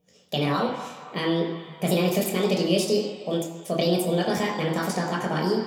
General, gehen ähm, sie mit 50 Männern durch die Wüste und verbringen das Unmögliche, nehmen die Hafenstadt Aqaba ein